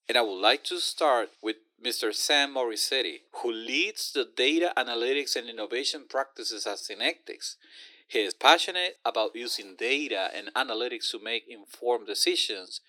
and I would like to start with Mr. Sam Morissetti, who leads the data analytics and innovation practices at Synectics. He is passionate about using data and analytics to make informed decisions